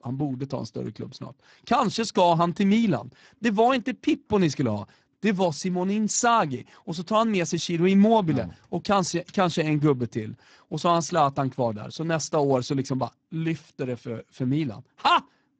han borde ta en större klubb snart. Kanske ska han till Milan. Det var inte Pippo ni skulle ha. Det var Simonin Insagi och så tar han med sig Chiro Immobile ja. och kanske, kanske en gubbe till. Och så har han Zlatan kvar där, så nästa år så liksom bara lyfter det för, för Milan. Ha!